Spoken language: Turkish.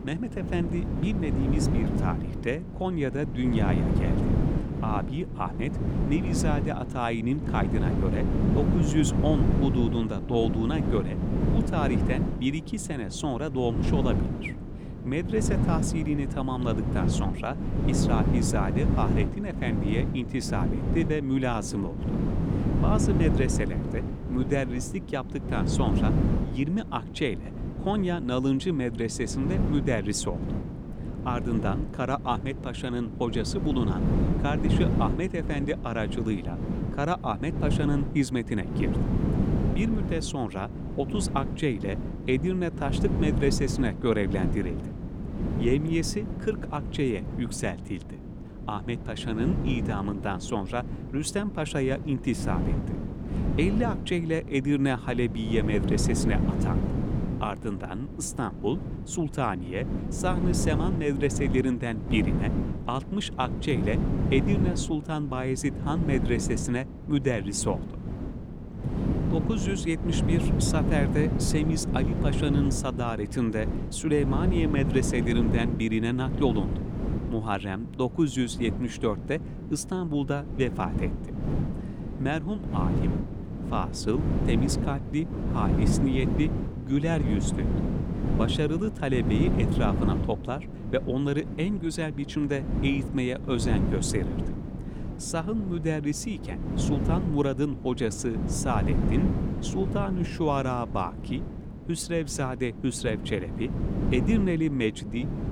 Mehmet Efendi bilmediğimiz bir tarihte Konya'da dünyaya geldi. Abi Ahmet, Nevizade Atayi'nin kaydına göre 910 hududunda doğduğuna göre bu tarihten 1-2 sene sonra doğmuş olabilir. Medrese tahsilini tamamladıktan sonra İsrafizade Fahrettin Efendi'ye intisap etti ve mülazım oldu. Bazı medreselerde müderrislik yaptıktan sonra 20 akçe ile Konya Nalıncı Medresesinde müderrisi oldu. Ardından Kara Ahmet Paşa'nın hocası bulunan kardeşi Ahmet Efendi aracılığıyla Kara Ahmet Paşa'nın hizmetine girdi. Bir müddet sonra 30 akçe ile Edirne Taşlık Medresesine görevlendirildi. Yemiyesi 40 akçeye yükseltildi. Ahmet Paşa'nın idamından sonra Rüstem Paşa'ya intisap etti. 50 akçe ile Edirne Halebiye Medresesine atandı. Ardından İstanbul, Sultaniye, Sahne Seman Medreselerinden birine 60 akçe ile Edirne Sultan Bayezid Han Medresesine müderris oldu. 971 Safer'de Semiz Ali Paşa'nın sadaretinde Süleymaniye medreselerinden birine nakl olundu. Muharrem 974'te İstanbul'da vefat etti. Merhum alim, fasıl, temiz kalpli, halis niyetli, güler yüzlüydü. Başarılı talebeyi etrafına toplar ve onları en güzel biçimde eğitmeye özen gösterirdi. Sahın müderrisi iken Sultan Murad'ın hocası Saadettin, Sultan-ı Şuara Baki, Hüsrevzade Hüsrev Çelebi, Edirneli Mecdi,